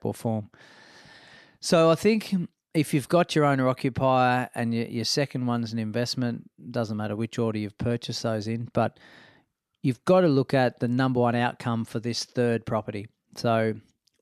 or form. So I think if you've got your owner occupier and your second one's an investment, doesn't matter which order you've purchased those in, but you've got to look at the number one outcome for this third property. So